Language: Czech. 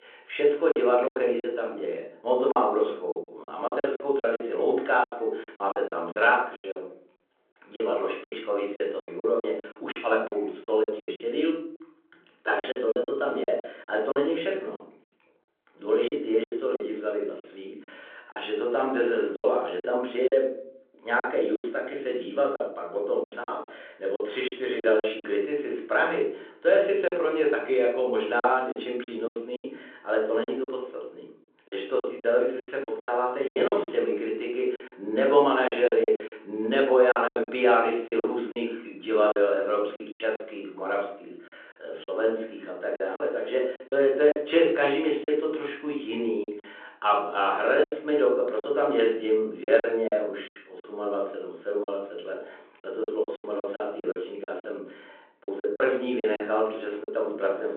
všecko divadlo, který se tam děje. Ono to má obrovskou amatérskou tradici, loutkářskou, máte tam drak, že jo, divadlo špičkový světový úrovně, už ale půl století ještě díl, takže tohle to tam je, ale to není všechno. Důležité je, že to lidi vzali za svý a že to tam jde ze zdola a že tam přijede nějaké just taky se dívat a pak o tom psát, nebo tři, čtyři další kritici z Prahy, to je sice pro ně taky jako možná něčím přínosný, ale to není to podstatný když to v té televizi se potkáváte jenom s těmi kritiky, nebo manažery, nebo já nevím, PRisty různých divadel evropských, českých, moravských, slovenských a tak dále. Takže to je, to je čili v každém městě je to trošku jiný. A, a hradec mi do, proto tam jezdím věrně už 28 nebo 27 let. Letos byl 28. ročník, já jsem pouze první vynechal, protože jsme tam s bratrem v